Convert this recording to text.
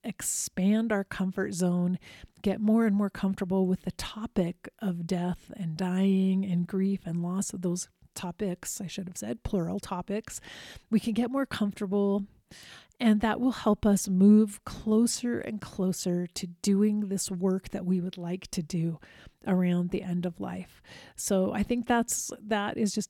expand our comfort zone, get more and more comfortable with the topic of death and dying and grief and loss of those topics, I should have said plural topics, we can get more comfortable. And that will help us move closer and closer to doing this work that we would like to do around the end of life. So I think that's that is